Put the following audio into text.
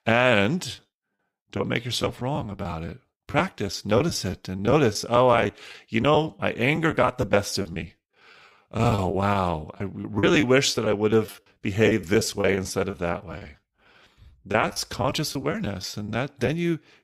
And don't make yourself wrong about it. Practice, notice it, and notice oh, I, you know, my anger got the best of me. Oh wow, I really wish that I would have behaved this way instead of that way. That's conscious awareness and that then you